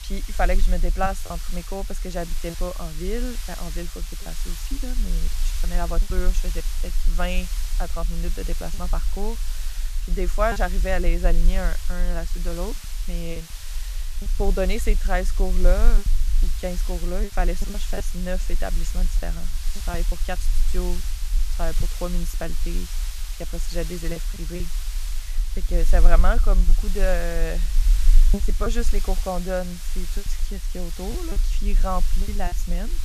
puis, il fallait que je me déplace entre mes cours parce que je n'habitais pas en ville. Ben, en ville, il faut se déplacer aussi, là, mais je prenais la voiture, je faisais peut-être 20 à 30 minutes de déplacement par cours. Puis des fois, j'arrivais à les aligner un, un à la suite de l'autre, mais pour donner ces 13 cours-là, ou 15 cours-là, il fallait souvent que je fasse neuf établissements différents. Je travaillais pour quatre studios, je travaillais pour trois municipalités, puis après ça, j'avais des élèves privés. Fait que c'est vraiment comme beaucoup de... C'est pas juste les cours qu'on donne, c'est tout ce qu'il y a autour, là, qui remplit la semaine.